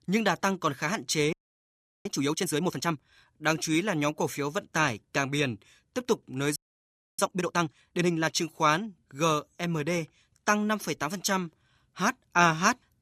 nhưng đà tăng còn khá hạn chế, chủ yếu trên dưới 1%. Đáng chú ý là nhóm cổ phiếu vận tải, càng biển tiếp tục nới rộng biên độ tăng, điển hình là chứng khoán GMD tăng 5,8%. HAH